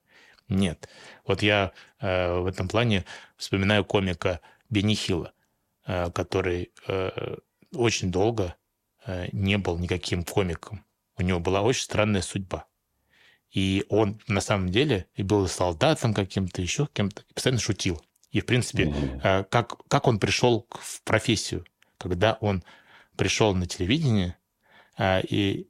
Нет. Вот я э, в этом плане вспоминаю комика Бенихила, э, который... Э, очень долго не был никаким комиком. У него была очень странная судьба, и он на самом деле и был солдатом каким-то еще кем-то постоянно шутил. И, в принципе, как, как он пришел в профессию, когда он пришел на телевидение и,